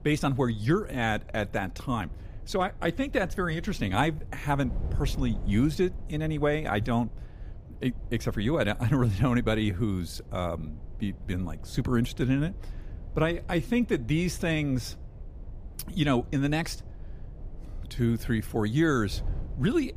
based on where you're at at that time so I, I think that's very interesting i haven't personally used it in any way i don't except for you i don't, I don't really know anybody who's um, been like super interested in it but i, I think that these things you know, in the next two, three, four years, really